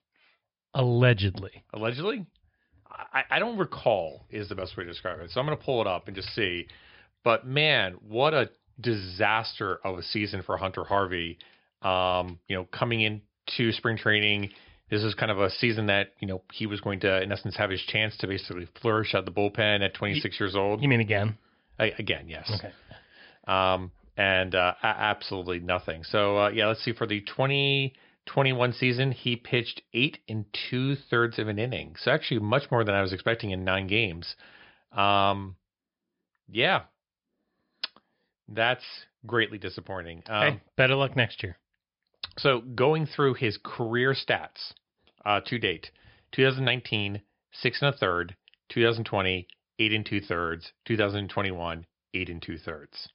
Allegedly. Allegedly? I, I don't recall, is the best way to describe it. So, I'm going to pull it up and just see. But, man, what a disaster of a season for Hunter Harvey. Um, you know, coming into spring training, this is kind of a season that, you know, he was going to, in essence, have his chance to basically flourish at the bullpen at 26 he, years old. You mean again? I, again, yes. Okay. Um And uh, a- absolutely nothing. So, uh, yeah, let's see. For the 2021 season, he pitched eight and two thirds of an inning. So, actually, much more than I was expecting in nine games. Um, Yeah. That's greatly disappointing. Um, hey, better luck next year. So, going through his career stats uh, to date 2019, six and a third, 2020, eight and two thirds, 2021, eight and two thirds.